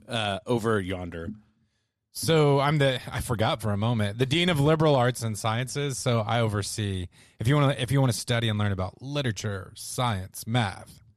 over yonder so i'm the i forgot for a moment the dean of liberal arts and sciences so i oversee if you want to if you want to study and learn about literature science math